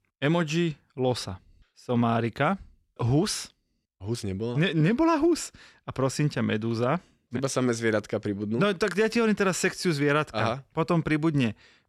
Emoji, losa, somárika, hus... Hus nebola? Ne, nebola hus. A prosím ťa, medúza. Iba samé zvieratka pribudnú. No tak ja ti hovorím teraz sekciu zvieratka. Aha. Potom pribudne